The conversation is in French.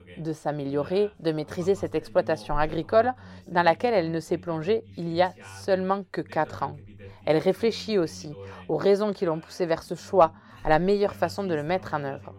de s'améliorer, de maîtriser cette exploitation agricole dans laquelle elle ne s'est plongée il y a seulement que quatre ans. Elle réfléchit aussi aux raisons qui l'ont poussée vers ce choix, à la meilleure façon de le mettre en œuvre.